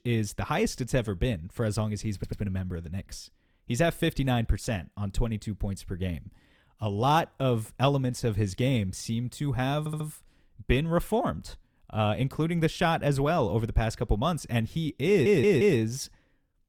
is the highest it's ever been for as long as he's been a member of the Knicks. He's at 59% on 22 points per game. A lot of elements of his game seem to have been reformed, uh, including the shot as well over the past couple months, and he is